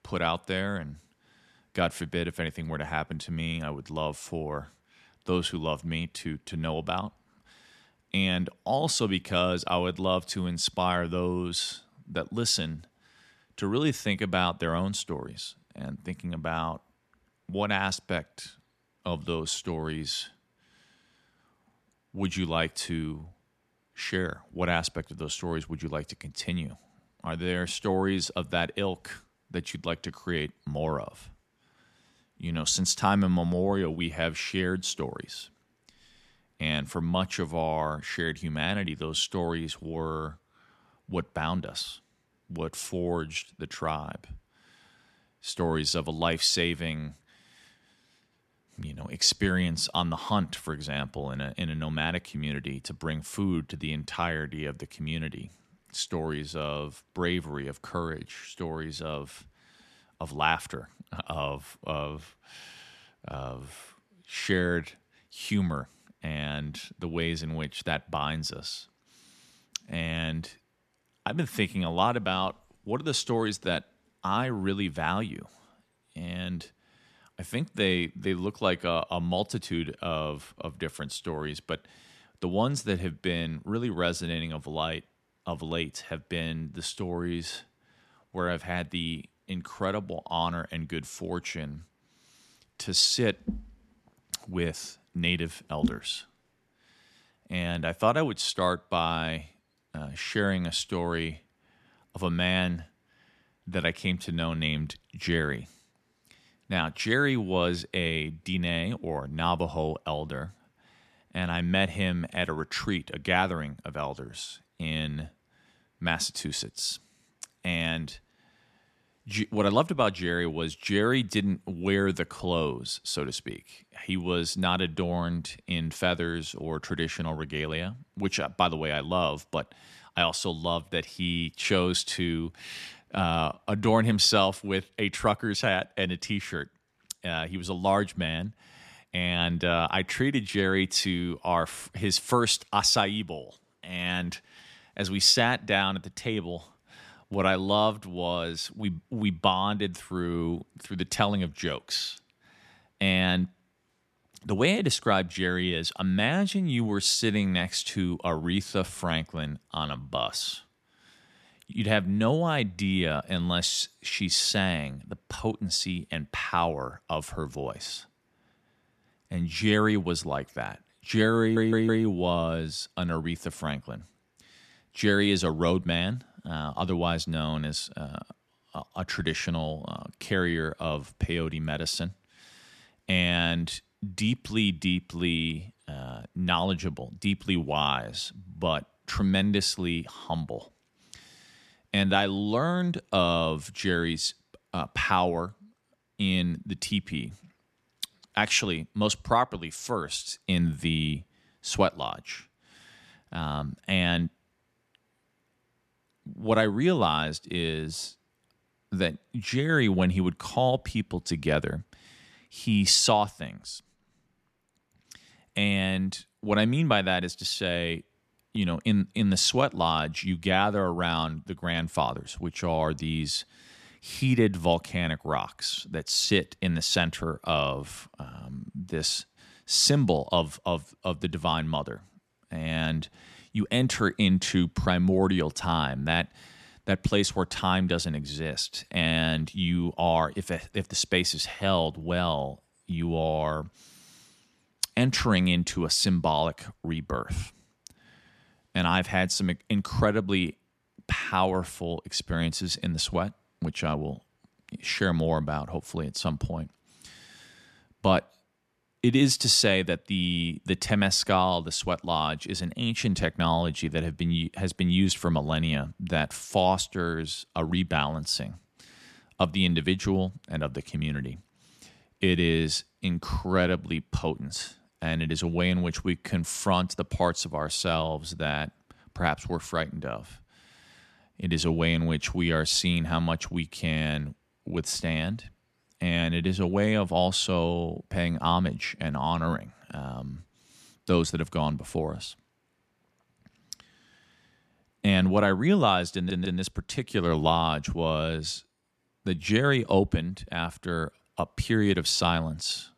put out there and God forbid, if anything were to happen to me, I would love for those who love me to, to know about. And also because I would love to inspire those that listen to really think about their own stories and thinking about what aspect of those stories would you like to share? What aspect of those stories would you like to continue? Are there stories of that ilk that you'd like to create more of? You know, since time immemorial, we have shared stories. And for much of our shared humanity, those stories were what bound us, what forged the tribe stories of a life-saving you know experience on the hunt for example in a, in a nomadic community to bring food to the entirety of the community stories of bravery of courage stories of of laughter of of, of shared humor and the ways in which that binds us and i've been thinking a lot about what are the stories that I really value, and I think they they look like a, a multitude of of different stories. But the ones that have been really resonating of light of late have been the stories where I've had the incredible honor and good fortune to sit with native elders. And I thought I would start by uh, sharing a story of a man. That I came to know named Jerry. Now Jerry was a Diné or Navajo elder, and I met him at a retreat, a gathering of elders in Massachusetts. And G- what I loved about Jerry was Jerry didn't wear the clothes, so to speak. He was not adorned in feathers or traditional regalia, which, by the way, I love. But I also loved that he chose to. Uh, adorn himself with a trucker's hat and a t shirt. Uh, he was a large man. And uh, I treated Jerry to our, his first acai bowl. And as we sat down at the table, what I loved was we, we bonded through, through the telling of jokes. And the way I describe Jerry is imagine you were sitting next to Aretha Franklin on a bus you'd have no idea unless she sang the potency and power of her voice and jerry was like that jerry was an aretha franklin jerry is a roadman uh, otherwise known as uh, a, a traditional uh, carrier of peyote medicine and deeply deeply uh, knowledgeable deeply wise but tremendously humble and i learned of jerry's uh, power in the tp actually most properly first in the sweat lodge um, and what i realized is that jerry when he would call people together he saw things and what i mean by that is to say you know, in, in the sweat lodge, you gather around the grandfathers, which are these heated volcanic rocks that sit in the center of um, this symbol of, of, of the Divine Mother. And you enter into primordial time, that, that place where time doesn't exist. And you are, if, a, if the space is held well, you are entering into a symbolic rebirth. And I've had some incredibly powerful experiences in the sweat, which I will share more about hopefully at some point. But it is to say that the, the Temescal, the sweat lodge, is an ancient technology that have been, has been used for millennia that fosters a rebalancing of the individual and of the community. It is incredibly potent and it is a way in which we confront the parts of ourselves that perhaps we're frightened of it is a way in which we are seeing how much we can withstand and it is a way of also paying homage and honoring um, those that have gone before us and what i realized in this particular lodge was that jerry opened after a period of silence